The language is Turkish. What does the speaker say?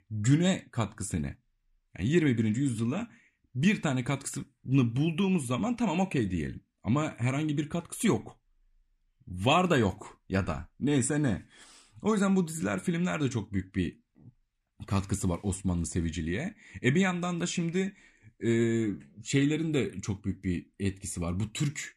güne katkısı ne? Yani 21. yüzyıla bir tane katkısını bulduğumuz zaman tamam okey diyelim. Ama herhangi bir katkısı yok. Var da yok ya da neyse ne. O yüzden bu diziler, filmler de çok büyük bir katkısı var Osmanlı seviciliğe. E bir yandan da şimdi e, şeylerin de çok büyük bir etkisi var. Bu